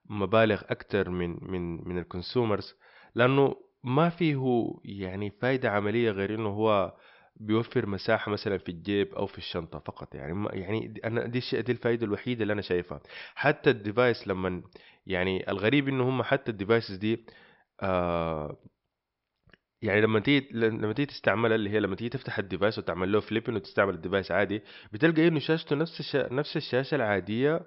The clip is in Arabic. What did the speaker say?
مبالغ أكتر من من من الكونسومرز لانه ما فيه يعني فايده عمليه غير انه هو بيوفر مساحه مثلا في الجيب او في الشنطه فقط يعني ما يعني دي انا دي الفايده الوحيده اللي انا شايفها حتى الديفايس لما يعني الغريب انه هم حتى الديفايسز دي آه يعني لما تيجي لما تيجي تستعملها اللي هي لما تيجي تفتح الديفايس وتعمل له فليبن وتستعمل الديفايس عادي بتلقى انه شاشته نفس نفس الشاشه العاديه